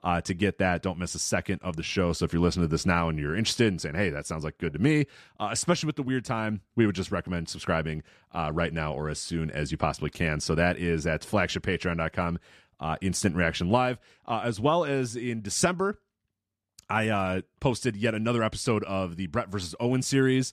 uh, to get that. Don't miss a second of the show. So if you're listening to this now and you're interested in saying, hey, that sounds like good to me, uh, especially with the weird time, we would just recommend subscribing uh, right now or as soon as you possibly can. So that is at flagshippatreon.com. Uh, Instant Reaction Live, uh, as well as in December, I uh, posted yet another episode of the Brett versus Owen series